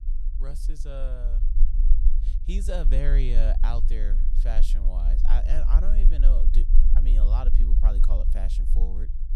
Russ is a—he's uh, a very uh, out there fashion wise. I—I I don't even know. Do, I mean, a lot of people probably call it fashion forward,